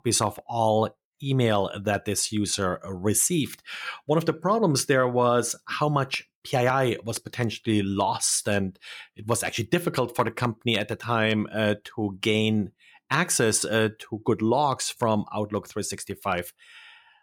of all. Email that this user received. One of the problems there was how much PII was potentially lost, and it was actually difficult for the company at the time uh, to gain access uh, to good logs from Outlook